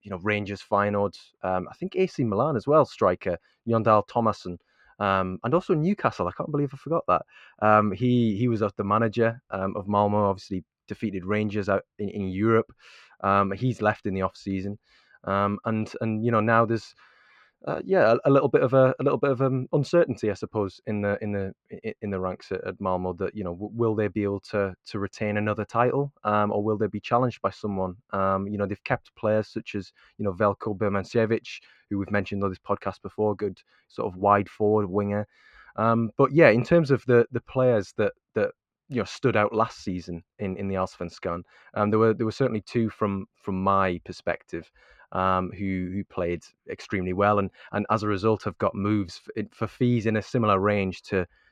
you know Rangers fine odds, um, I think AC Milan as well striker Jondal Thomason. Um, and also Newcastle. I can't believe I forgot that. Um, he he was the manager um, of Malmo. Obviously defeated Rangers out in, in Europe. Um, he's left in the off season, um, and and you know now there's. Uh, yeah a, a little bit of a, a little bit of um, uncertainty i suppose in the in the in the ranks at, at Malmo that you know w- will they be able to to retain another title um or will they be challenged by someone um you know they've kept players such as you know velko Bermansevich, who we've mentioned on this podcast before good sort of wide forward winger um but yeah in terms of the the players that that you know, stood out last season in in the Alsvenskan, um, there were there were certainly two from from my perspective, um, who who played extremely well, and and as a result, have got moves for, for fees in a similar range to